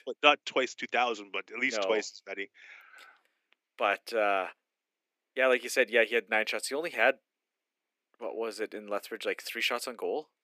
not, not twice 2000 but at least no. twice as many but uh yeah like you said yeah he had nine shots he only had what was it in Lethbridge, like three shots on goal?